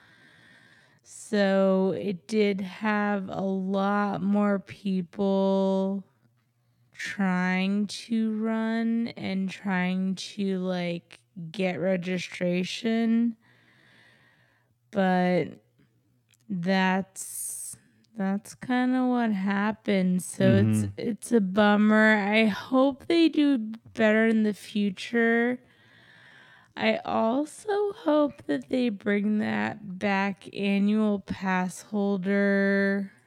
so it did have a lot more people trying to run and trying to like get registration but that's that's kind of what happened so mm-hmm. it's it's a bummer i hope they do better in the future i also hope that they bring that back annual pass holder